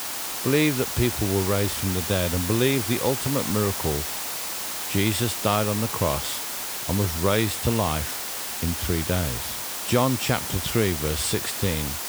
believe that people were raised from the dead and believe the ultimate miracle. Jesus died on the cross and was raised to life in three days. John chapter 3 verse 16